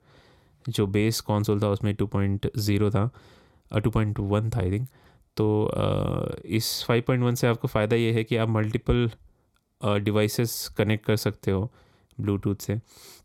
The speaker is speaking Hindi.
जो बेस कंसोल था उसमें टू पॉइंट जीरो था टू पॉइंट वन था आई थिंक तो इस फाइव पॉइंट वन से आपको फ़ायदा ये है कि आप मल्टीपल डिवाइस कनेक्ट कर सकते हो ब्लूटूथ से